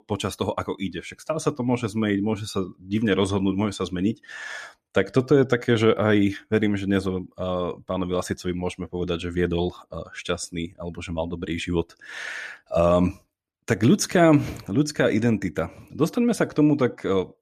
počas toho, ako ide. Však stále sa to môže zmeniť, môže sa divne rozhodnúť, môže sa zmeniť. Tak toto je také, že aj verím, že dnes o uh, pánovi Lasicovi môžeme povedať, že viedol uh, šťastný alebo že mal dobrý život. Um, tak ľudská, ľudská identita. Dostaňme sa k tomu tak uh,